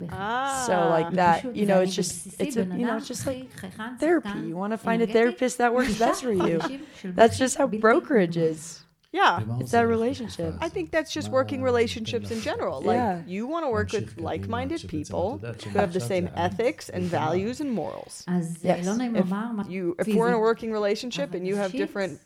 so like that you know it's just it's a you know it's just like therapy you want to find a therapist that works best for you that's just how brokerage is yeah. It's that relationship. I think that's just working relationships in general. Like yeah. you want to work with like minded people yeah. who have the same ethics and values and morals. Yes. If you if we're in a working relationship and you have different